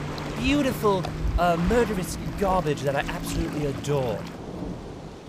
beautiful uh, murderous garbage that I absolutely adore.